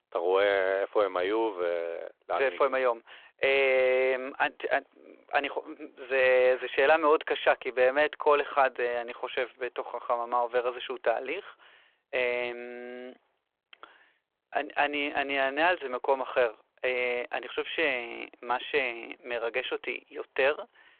אתה רואה איפה הם היו ואיפה הם היום. זו שאלה מאוד קשה, כי באמת כל אחד, אני חושב, בתוך החממה עובר איזשהו תהליך. אני אענה על זה מקום אחר. אני חושב שמה שמרגש אותי יותר